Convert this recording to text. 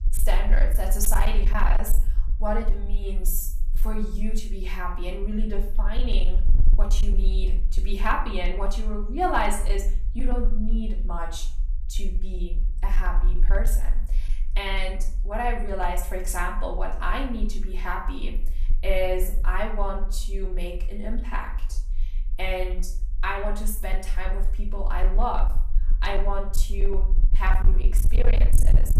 standards that society has, what it means for you to be happy and really defining what you need to be happy. And what you will realize is you don't need much to be a happy person. And what I realized, for example, what I need to be happy is I want to make an impact and I want to spend time with people I love. I want to have new experiences.